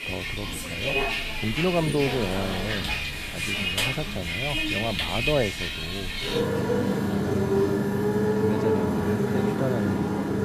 들어볼까요? 봉준호 감독의 영화에 자주 등장하셨잖아요. 영화 마더에서도 어, 김혜자 배우님과 함께 출연하는